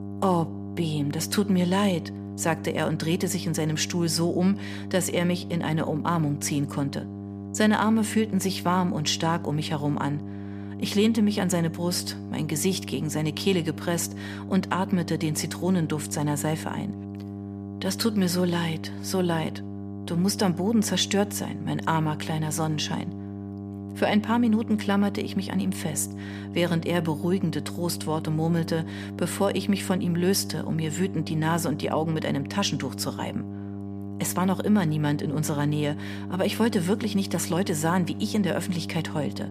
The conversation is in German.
Oh, Bem, das tut mir leid, sagte er und drehte sich in seinem Stuhl so um, dass er mich in eine Umarmung ziehen konnte. Seine Arme fühlten sich warm und stark um mich herum an. Ich lehnte mich an seine Brust, mein Gesicht gegen seine Kehle gepresst und atmete den Zitronenduft seiner Seife ein. Das tut mir so leid, so leid. Du musst am Boden zerstört sein, mein armer kleiner Sonnenschein. Für ein paar Minuten klammerte ich mich an ihm fest, während er beruhigende Trostworte murmelte, bevor ich mich von ihm löste, um mir wütend die Nase und die Augen mit einem Taschentuch zu reiben. Es war noch immer niemand in unserer Nähe, aber ich wollte wirklich nicht, dass Leute sahen, wie ich in der Öffentlichkeit heulte.